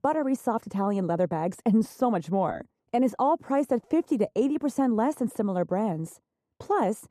buttery soft Italian leather bags, and so much more. And is all priced at 50 to 80% less than similar brands. Plus,